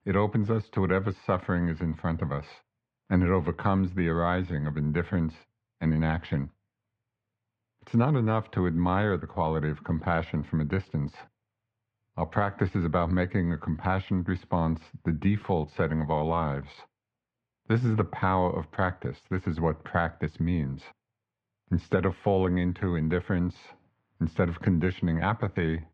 it opens us to whatever suffering is in front of us, and it overcomes the arising of indifference and inaction. It's not enough to admire the quality of compassion from a distance. Our practice is about making a compassionate response the default setting of our lives this is the power of practice this is what practice means instead of falling into indifference instead of conditioning apathy